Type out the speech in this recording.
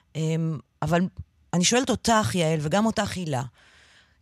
אה, אבל אני שואלת אותך, יעל, וגם אותך, הילה,